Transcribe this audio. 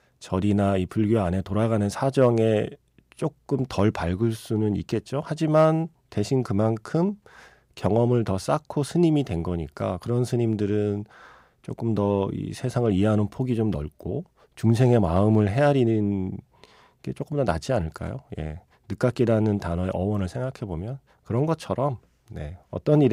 절이나 이 불교 안에 돌아가는 사정에 조금 덜 밝을 수는 있겠죠 하지만 대신 그만큼 경험을 더 쌓고 스님이 된 거니까 그런 스님들은 조금 더이 세상을 이해하는 폭이 좀 넓고 중생의 마음을 헤아리는 게 조금 더 낫지 않을까요 예 네. 늦깎이라는 단어의 어원을 생각해 보면 그런 것처럼 네 어떤